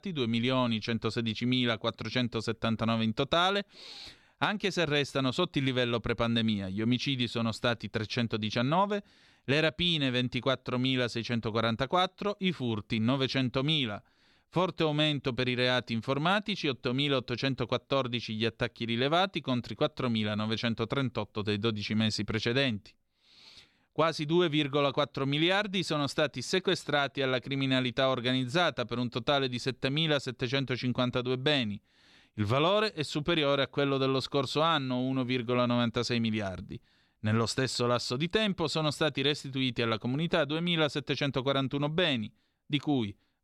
2.116.479 in totale anche se restano sotto il livello pre-pandemia. Gli omicidi sono stati 319, le rapine 24.644, i furti 900.000. Forte aumento per i reati informatici, 8.814 gli attacchi rilevati contro i 4.938 dei 12 mesi precedenti. Quasi 2,4 miliardi sono stati sequestrati alla criminalità organizzata per un totale di 7.752 beni. Il valore è superiore a quello dello scorso anno, 1,96 miliardi. Nello stesso lasso di tempo sono stati restituiti alla comunità 2.741 beni, di cui